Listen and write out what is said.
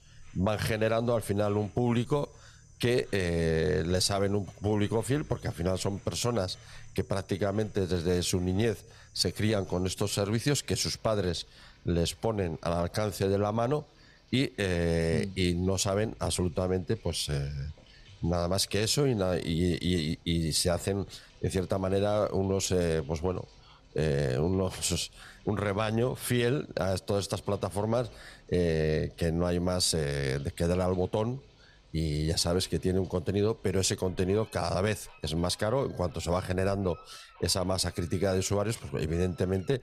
van generando al final un público que eh, le saben un público fiel porque al final son personas que prácticamente desde su niñez se crían con estos servicios que sus padres les ponen al alcance de la mano y, eh, mm. y no saben absolutamente pues eh, nada más que eso y, y, y, y se hacen en cierta manera unos, eh, pues bueno eh, unos, un rebaño fiel a todas estas plataformas eh, que no hay más eh, que darle al botón y ya sabes que tiene un contenido, pero ese contenido cada vez es más caro. En cuanto se va generando esa masa crítica de usuarios, pues evidentemente